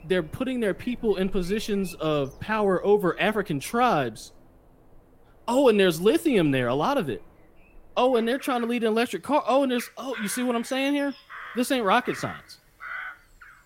they're putting their people in positions of power over african tribes oh and there's lithium there a lot of it oh and they're trying to lead in electric car oh and there's oh you see what i'm saying here this ain't rocket science